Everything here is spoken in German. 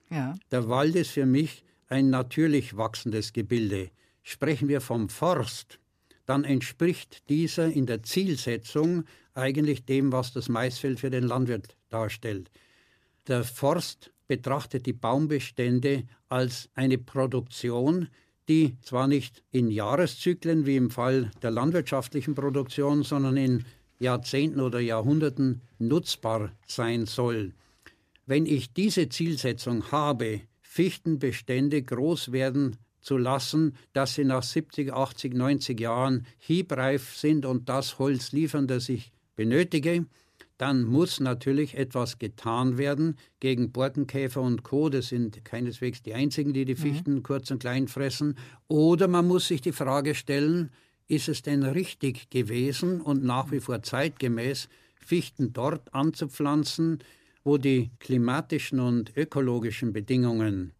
Ja. Der Wald ist für mich ein natürlich wachsendes Gebilde. Sprechen wir vom Forst? dann entspricht dieser in der Zielsetzung eigentlich dem, was das Maisfeld für den Landwirt darstellt. Der Forst betrachtet die Baumbestände als eine Produktion, die zwar nicht in Jahreszyklen wie im Fall der landwirtschaftlichen Produktion, sondern in Jahrzehnten oder Jahrhunderten nutzbar sein soll. Wenn ich diese Zielsetzung habe, Fichtenbestände groß werden, zu lassen, dass sie nach 70, 80, 90 Jahren hiebreif sind und das Holz liefern, das ich benötige, dann muss natürlich etwas getan werden gegen Borkenkäfer und Co., Das sind keineswegs die Einzigen, die die Fichten ja. kurz und klein fressen. Oder man muss sich die Frage stellen, ist es denn richtig gewesen und nach wie vor zeitgemäß, Fichten dort anzupflanzen, wo die klimatischen und ökologischen Bedingungen